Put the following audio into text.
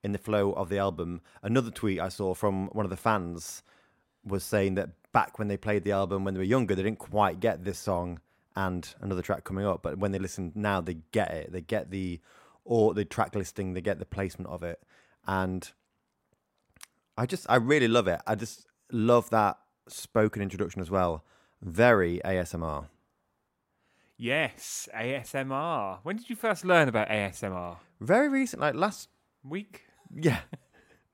in the flow of the album. Another tweet I saw from one of the fans was saying that back when they played the album when they were younger they didn't quite get this song and another track coming up but when they listen now they get it they get the or the track listing they get the placement of it and i just i really love it i just love that spoken introduction as well very ASMR yes ASMR when did you first learn about ASMR very recent like last week yeah